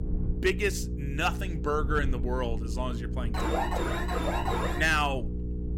biggest nothing burger in the world as long as you're playing 10 on 10. Now,